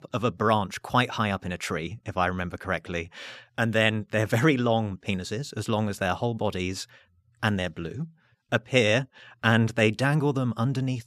of a branch quite high up in a tree if I remember correctly and then they're very long penises as long as their whole bodies and they're blue. Appear and they dangle them underneath